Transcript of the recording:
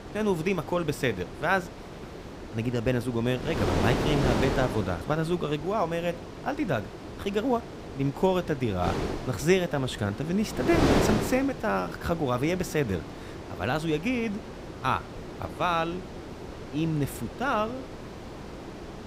שנינו עובדים, הכל בסדר. ואז, נגיד הבן הזוג אומר, רגע, אבל מה יקרה אם נאבד את העבודה? אז בת הזוג הרגועה אומרת, אל תדאג, הכי גרוע, נמכור את הדירה, נחזיר את המשכנתה, ונסתדר, נצמצם את החגורה, ויהיה בסדר. אבל אז הוא יגיד, אה, ah, אבל אם נפוטר...